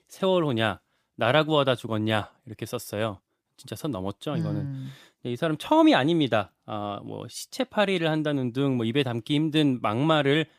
세월호냐. 나라 구하다 죽었냐. 이렇게 썼어요. 진짜 선 넘었죠. 이거는. 음. 네, 이 사람 처음이 아닙니다. 어, 뭐아 시체 파리를 한다는 등뭐 입에 담기 힘든 막말을